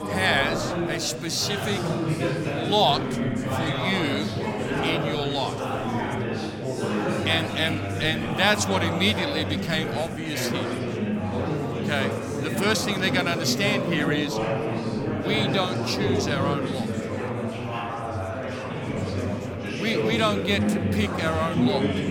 has a specific. Lot for you in your life. And, and, and that's what immediately became obvious here. Okay, the first thing they're going to understand here is we don't choose our own lot. We, we don't get to pick our own lot.